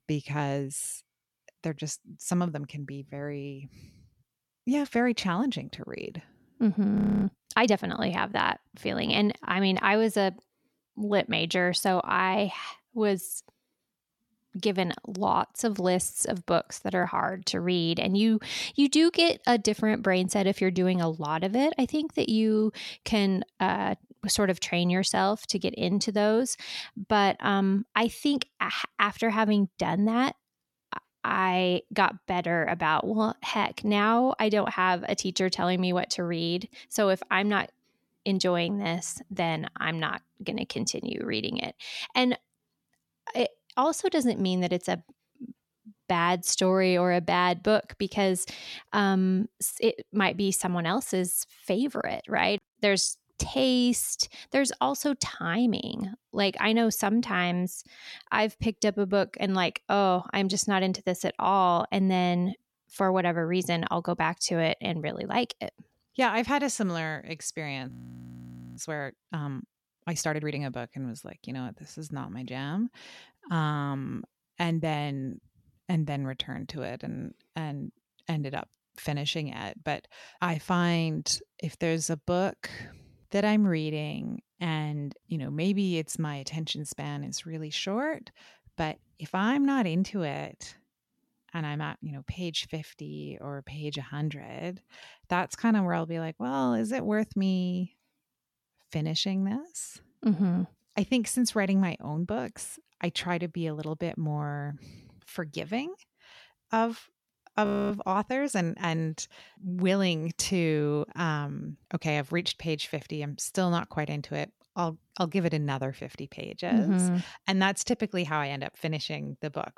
because they're just some of them can be very, yeah, very challenging to read. Mm-hmm. I definitely have that feeling, and I mean, I was a lit major, so I was given lots of lists of books that are hard to read and you you do get a different brain set if you're doing a lot of it I think that you can uh, sort of train yourself to get into those but um, I think after having done that I got better about well heck now I don't have a teacher telling me what to read so if I'm not enjoying this then I'm not gonna continue reading it and I also, doesn't mean that it's a bad story or a bad book because, um, it might be someone else's favorite, right? There's taste, there's also timing. Like, I know sometimes I've picked up a book and, like, oh, I'm just not into this at all, and then for whatever reason, I'll go back to it and really like it. Yeah, I've had a similar experience where, um, i started reading a book and was like you know what this is not my jam um, and then and then returned to it and and ended up finishing it but i find if there's a book that i'm reading and you know maybe it's my attention span is really short but if i'm not into it and i'm at you know page 50 or page 100 that's kind of where i'll be like well is it worth me Finishing this, mm-hmm. I think since writing my own books, I try to be a little bit more forgiving of of authors and and willing to um, okay. I've reached page fifty. I'm still not quite into it. I'll I'll give it another fifty pages, mm-hmm. and that's typically how I end up finishing the book.